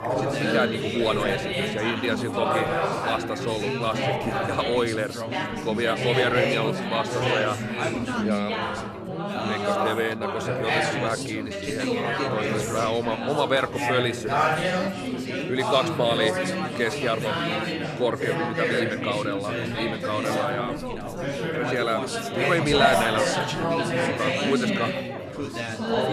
ei silti mikään niinku huono esitys, ja India silti toki vastassa ollut klassikki ja Oilers, että kovia, kovia, ryhmiä on ollut vastassa, ja, ja Veikkaus TV-ennakossakin otettiin vähän kiinni siihen, että toistaiseksi vähän oma, oma verkko pölissy. Yli kaksi maalia keskiarvo korkeampi, mitä viime kaudella. Viime kaudella ja eipä siellä, niin kuin ei millään näillä, sanotaan, että kuitenkaan